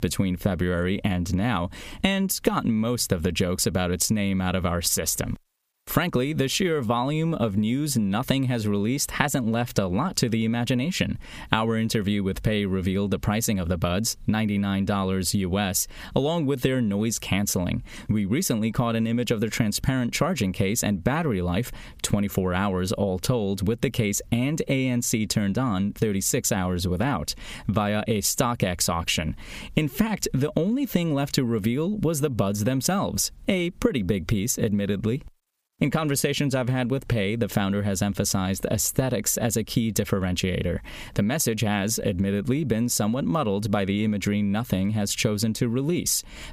between February and now, and gotten most of the jokes about its name out of our system frankly the sheer volume of news nothing has released hasn't left a lot to the imagination our interview with pay revealed the pricing of the buds $99 us along with their noise cancelling we recently caught an image of the transparent charging case and battery life 24 hours all told with the case and anc turned on 36 hours without via a stockx auction in fact the only thing left to reveal was the buds themselves a pretty big piece admittedly in conversations I've had with Pay, the founder has emphasized aesthetics as a key differentiator. The message has admittedly been somewhat muddled by the imagery nothing has chosen to release.